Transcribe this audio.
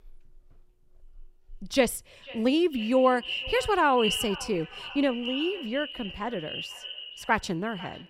just leave your here's what i always say too you know leave your competitors scratching their head